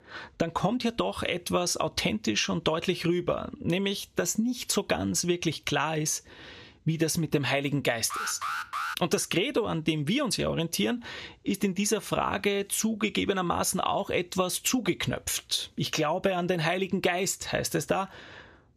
dann kommt ja doch etwas authentisch und deutlich rüber, nämlich, dass nicht so ganz wirklich klar ist, wie das mit dem Heiligen Geist ist. Und das Credo, an dem wir uns hier orientieren, ist in dieser Frage zugegebenermaßen auch etwas zugeknöpft. Ich glaube an den Heiligen Geist, heißt es da,